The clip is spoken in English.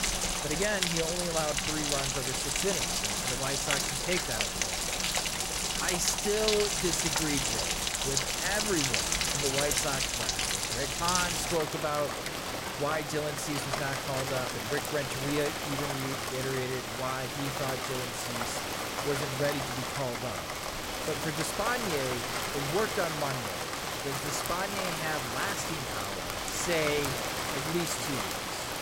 But again, he only allowed 3 runs over 6 innings and for the White Sox, you take that at the moment. I still disagree, Jim, with everyone in the White Sox brass. Rick Hahn spoke about why Dylan Cease was not called up and Rick Renteria even reiterated why he thought Dylan Cease wasn't ready to be called up. But for Despaigne, it worked on Monday. Does Despaigne have lasting power, say, at least two weeks?